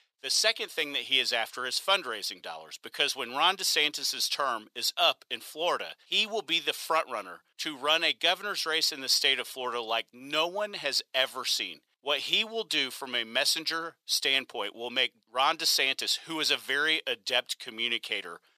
The second thing that he is after is fundraising dollars because when Ron DeSantis's term is up in Florida, he will be the frontrunner to run a governor's race in the state of Florida like no one has ever seen. What he will do from a messenger standpoint will make Ron DeSantis, who is a very adept communicator,